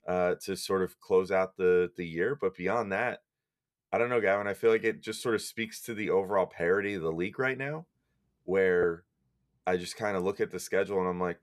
uh, to sort of close out the the year. But beyond that, I don't know, Gavin. I feel like it just sort of speaks to the overall parity of the league right now, where I just kind of look at the schedule and I'm like,